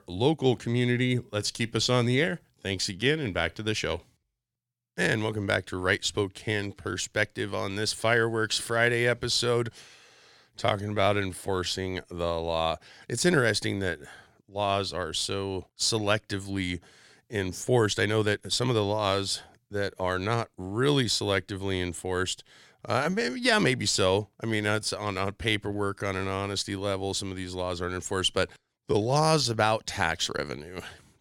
local community. Let's keep us on the air. Thanks again and back to the show and welcome back to right spokane perspective on this fireworks friday episode talking about enforcing the law it's interesting that laws are so selectively enforced i know that some of the laws that are not really selectively enforced uh, maybe, yeah maybe so i mean that's on, on paperwork on an honesty level some of these laws aren't enforced but the laws about tax revenue